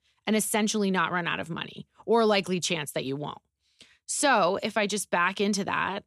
and essentially not run out of money or likely chance that you won't. So, if I just back into that